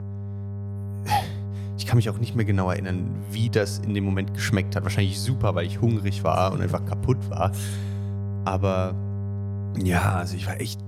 ich kann mich auch nicht mehr genau erinnern wie das in dem Moment geschmeckt hat wahrscheinlich super weil ich hungrig war und einfach kaputt war aber ja also ich war echt